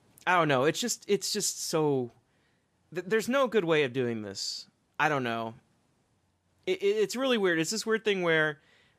i don't know it's just it's just so there's no good way of doing this i don't know it, it, it's really weird it's this weird thing where